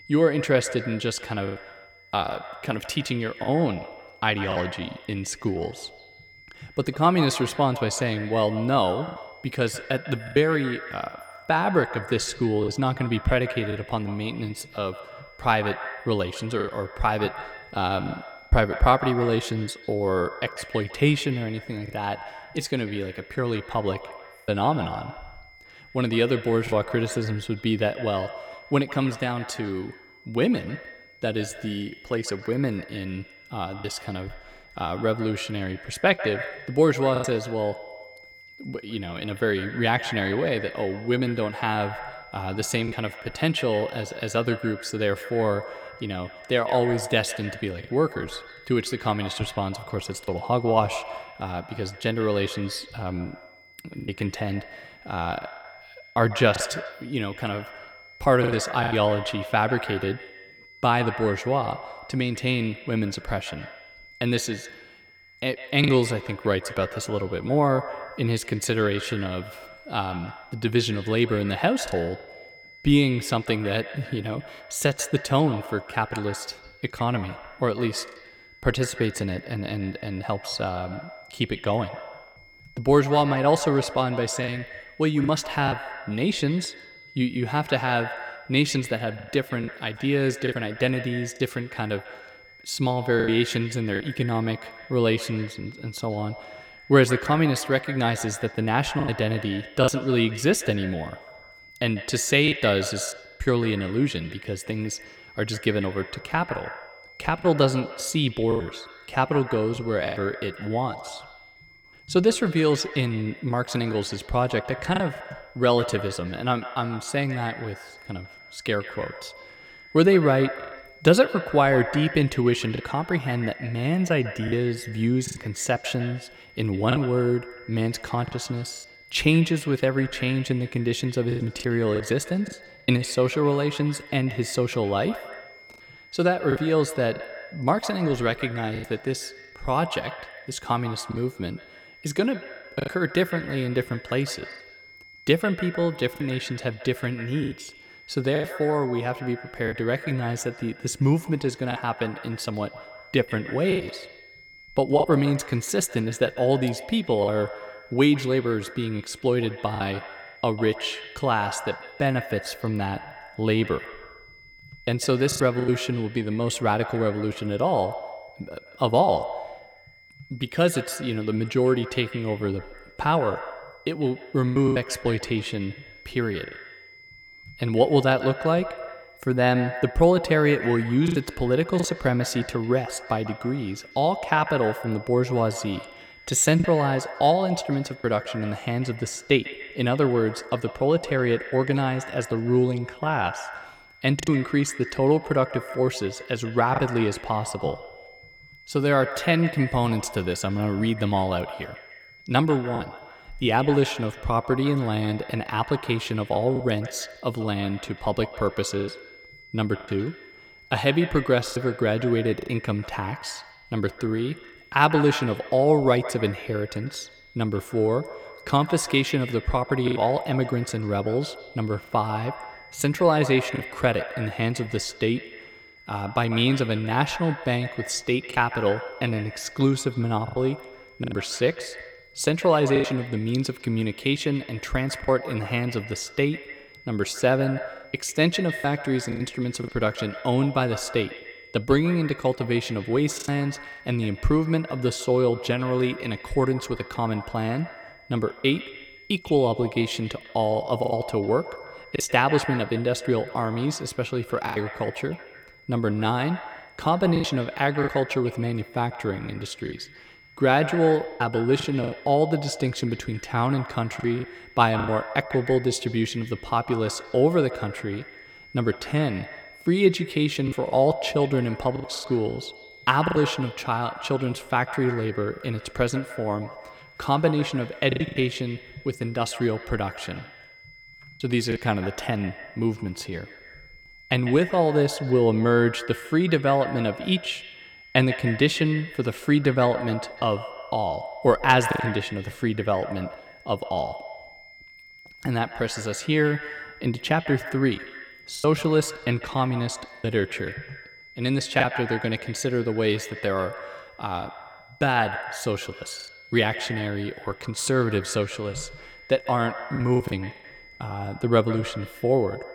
You are interested in just kind of uh, kind of teaching your own ideology in schools. But the communist responds by saying, "Well, no, because at the very uh, fabric of this school is not going to be predicated upon the maintenance of private relations or or private um, private property relations or exploitation or anything like that. It's going to be like a purely public phenomenon." One of the other bourgeois criticisms would be that, well, when it comes down to women, that is the place of women in uh, this kind of. Uh, revolutionary perspective, the bourgeois says, well, w- you know, in a very reactionary way that, oh, women don't have uh, the same kind of potential as, as other groups. So therefore, you know, they're always destined to be like workers. To which the communist responds, of course, that's total hogwash uh, because gender relations, um, they contend, uh, are just, you know, kind of part of this ideology fabricated by the bourgeois to maintain women's oppression. And this is Engels, I think, writes about this a little bit more in his consideration of um, the division of labor in the household being something that you know sets the tone for capitalist economy, or at least participates in it and and and helps um, keep it going. The bourgeois might also respond by saying, "Well, you must have nations. You you have to have nations that have different ideas, different identities, different kind of." small variations in their economic relations and, and so on whereas the communist recognizes that the national identity doesn't really exist anymore and to say it does is purely an illusion because things are just given over to capital capital doesn't see borders capital goes wherever it wants so this reveals in marx and engels's project a kind of relativism and i'm i'm saying that with kind of scare quotes where they write does it require deep intuition to comprehend that man's ideas, views, and conceptions, in one word, man's consciousness, changes with every change in the conditions of his material existence, in his social relations, and his social life? So that reveals that Marx and Engels recognize that this project, this communist movement, is going to occur differently in different places. Different people, different nations have different needs. So therefore, we have to be prepared to recognize that the, this movement is going to happen in somewhat different ways. But what remains consistent is that all these people are wage laborers being exploited by a rich class that benefits from that labor. And so, this revolution will be the most radical revolution at all, of all, because it's you know the majority taking over the power. It will remove exploitation. Period. And what will that look like? For them, the proletariat will use its political supremacy to wrest, by degrees, all capital from the bourgeoisie, to centralize all instruments of production in the hands of the state, in other words, of the proletariat organized as the ruling class, and to increase the total productive forces as rapidly as possible. So there are 10 components to this. I'm going to read them all out here. Number one. The abolition of property and land and application of all rents of land to public purposes. Number two, a heavy progressive or graduated income tax. Number three, abolition of all rights of inheritance. Number four, confiscation of the property of all emigrants and rebels. Number five, centralization of credit in the hands of the state uh, by means of a national bank with state capital and an exclusive monopoly. Number six, Centralization of the means of communication and transport in the hands of the state. Number seven: extension of factories and instruments of production owned by the state. The bringing into cultivation of wastelands and the improvement of the soil generally in accordance with a common plan. Number eight: equal obligation to all of all to work. Establishment of industrial armies, especially for agriculture. Number nine: combination of agriculture with manufacturing industries. Gradual abolition of all the distinction between town and country by a more equable distribution of the populace over the country. Number 10, free education for all children in public schools, abolition of child, children's factory labor in its present form, combination of education with industrial production. So these are kind of the 10 movements here. And with all this will emerge the free development of each. And the condition for the free development of all, or as the condition of the free development of all. And that presses us here into chapter three socialist and communist literature. And in this chapter, they're gonna consider the ways that there are uh, bad socialists, reactionary or conservative socialists, that aren't moving uh, the revolution forward.